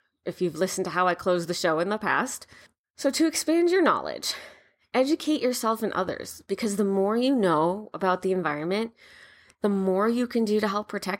if you've listened to how i closed the show in the past so to expand your knowledge educate yourself and others because the more you know about the environment the more you can do to help